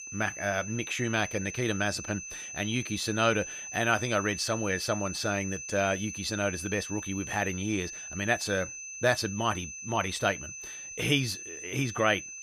Mac, uh, Mick Schumacher, Nikita Mazepin, and Yuki Tsunoda. And I think I read somewhere someone saying that uh, Yuki Tsunoda is the best rookie we've had in years. I mean, that's a that's a mighty mighty statement he's he's great